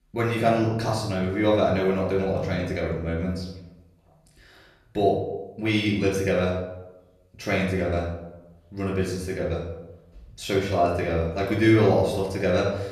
when you kind of cast an overview of it i know we're not doing a lot of training together at the moment but we live together train together run a business together socialize together like we do a lot of stuff together